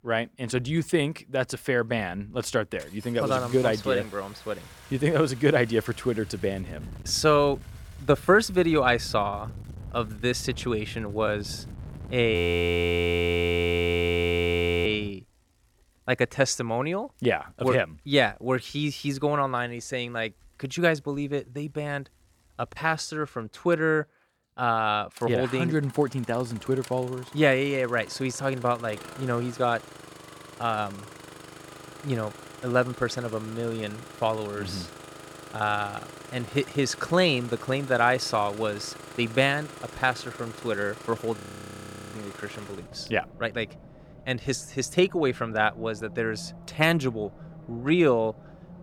right? And so do you think that's a fair ban? Let's start there. Do you think that Hold was on, a good I'm idea? I'm sweating, bro. I'm sweating. Do you think that was a good idea for Twitter to ban him? So the first video I saw of this situation was a like a testimonial yeah of where, him yeah where he's, he's going online and he's saying like could you guys believe it they banned a pastor from Twitter uh, for yeah, holding 114,000 Twitter followers yeah yeah yeah right so he's talking about like you know he's got um you know 11% of a million followers mm-hmm. uh and his claim the claim that I saw was they banned a pastor from Twitter for holding the Christian beliefs yeah right like and his his takeaway from that was that there's tangible, real,